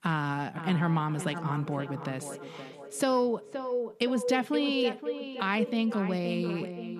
and her mom is like on board with this. So it was definitely I think a way